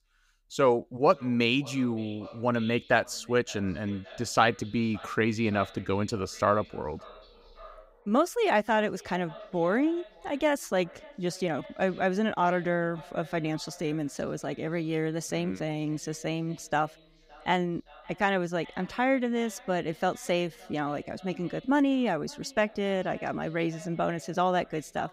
So, what made you want to make that switch and, and decide to be crazy enough to go into the startup world? Mostly I thought it was kind of boring, I guess, like just, you know, I, I was in an auditor of financial statements. So it was like every year the same mm-hmm. things, the same stuff. And I kind of was like, I'm tired of this, but it felt safe, you know, like I was making good money, I was respected, I got my raises and bonuses, all that good stuff.